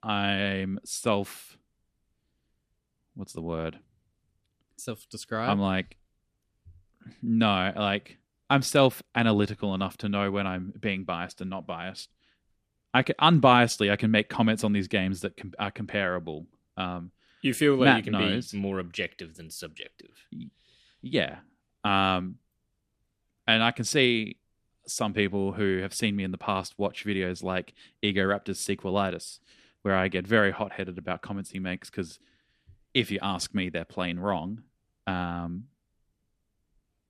I'm self. What's the word? Self-describe. I'm like, no, like I'm self-analytical enough to know when I'm being biased and not biased. I can unbiasedly I can make comments on these games that com- are comparable. Um You feel like you knows. can be more objective than subjective. Yeah, Um and I can see some people who have seen me in the past watch videos like Ego Sequelitis, where I get very hot-headed about comments he makes because. If you ask me, they're plain wrong. Um,